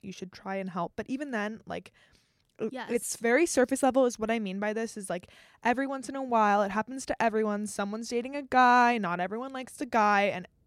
you should try and help. But even then, like, yes. it's very surface level. Is what I mean by this is like every once in a while it happens to everyone. Someone's dating a guy. Not everyone likes the guy, and